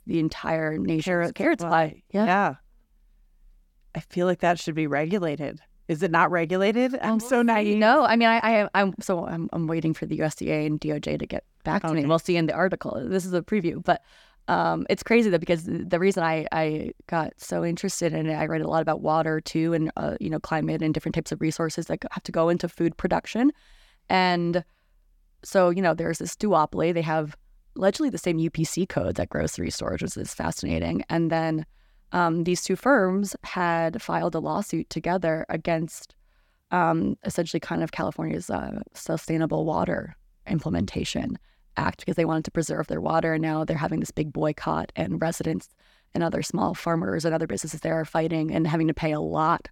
the entire nation's carrot Car- supply? Well, yeah. Yeah. I feel like that should be regulated. Is it not regulated? I'm oh, so naive. No, I mean, I am. I, I'm, so I'm, I'm waiting for the USDA and DOJ to get back okay. to me. We'll see in the article. This is a preview, but um, it's crazy though because the reason I, I got so interested in it, I read a lot about water too, and uh, you know, climate and different types of resources that have to go into food production, and so you know, there's this duopoly. They have allegedly the same UPC codes at grocery stores, which is fascinating, and then. Um, these two firms had filed a lawsuit together against um, essentially kind of California's uh, Sustainable Water Implementation Act because they wanted to preserve their water. And now they're having this big boycott, and residents and other small farmers and other businesses there are fighting and having to pay a lot